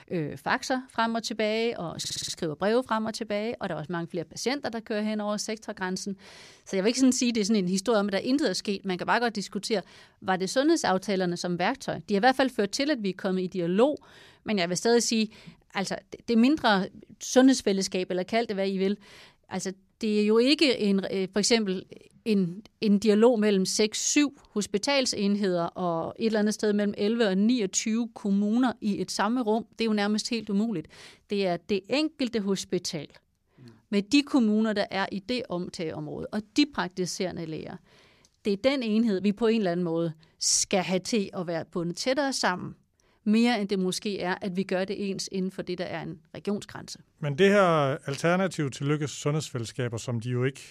øh, faxer frem og tilbage og skriver breve frem og tilbage og der er også mange flere patienter der kører hen over sektorgrænsen. Så jeg vil ikke sådan sige det er sådan en historie om at der er intet er sket, man kan bare godt diskutere var det sundhedsaftalerne som værktøj. De har i hvert fald ført til at vi er kommet i dialog, men jeg vil stadig sige, altså det mindre sundhedsfællesskab eller kald det hvad I vil. Altså det er jo ikke en, for eksempel en, en dialog mellem 6-7 hospitalsenheder og et eller andet sted mellem 11 og 29 kommuner i et samme rum. Det er jo nærmest helt umuligt. Det er det enkelte hospital med de kommuner, der er i det område og de praktiserende læger. Det er den enhed, vi på en eller anden måde skal have til at være bundet tættere sammen mere end det måske er, at vi gør det ens inden for det, der er en regionsgrænse. Men det her alternativ til lykkes sundhedsfællesskaber, som de jo ikke